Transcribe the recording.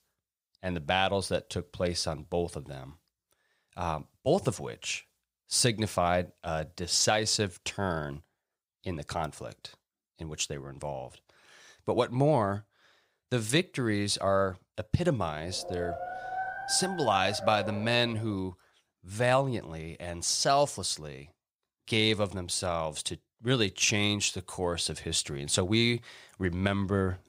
and the battles that took place on both of them, um, both of which signified a decisive turn in the conflict in which they were involved. But what more, the victories are epitomized, they're symbolized by the men who valiantly and selflessly gave of themselves to. Really changed the course of history. And so we remember